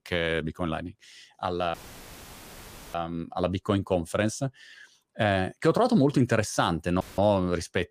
Bitcoin Lightning, alla, alla Bitcoin Conference, eh, che ho trovato molto interessante, no?